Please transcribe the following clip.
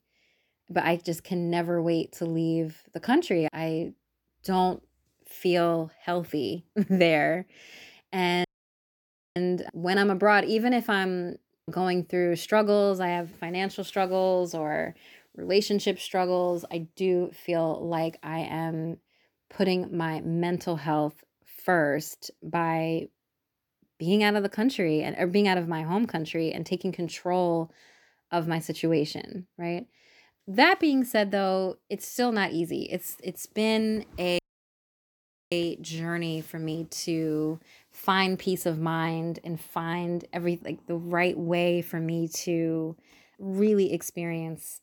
but I just can never wait to leave the country. I don't feel healthy there. And when I'm abroad, even if I'm going through struggles, I have financial struggles or relationship struggles. I do feel like I am putting my mental health first by being out of the country and, or being out of my home country and taking control of my situation right that being said though it's still not easy it's it's been a journey for me to find peace of mind and find everything, like the right way for me to really experience